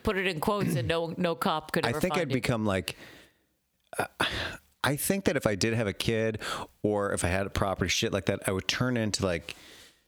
put it in quotes and no no cop could ever i think i'd him. become like uh, i think that if i did have a kid or if i had a proper shit like that i would turn into like